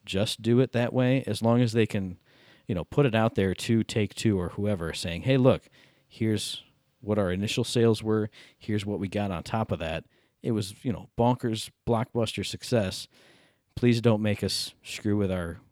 just do it that way as long as they can you know put it out there to take 2 or whoever saying hey look here's what our initial sales were here's what we got on top of that it was you know bonkers blockbuster success please don't make us screw with our